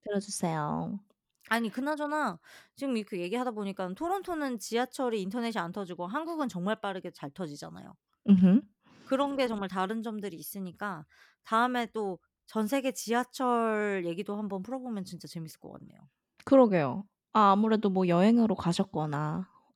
들어주세요. 아니 그나저나 지금 이 얘기하다 보니까 토론토는 지하철이 인터넷이 안 터지고 한국은 정말 빠르게 잘 터지잖아요. 음. 그런 게 정말 다른 점들이 있으니까 다음에 또전 세계 지하철 얘기도 한번 풀어보면 진짜 재밌을 것 같네요. 그러게요. 아, 아무래도 뭐 여행으로 가셨거나.